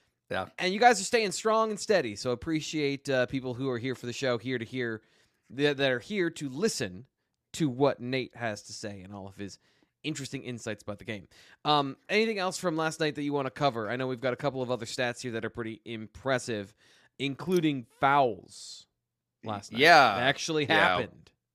Yeah, and you guys are staying strong and steady. So appreciate uh, people who are here for the show, here to hear that are here to listen to what Nate has to say and all of his interesting insights about the game. Um, anything else from last night that you want to cover? I know we've got a couple of other stats here that are pretty impressive, including fouls last night. Yeah, that actually happened. Yeah.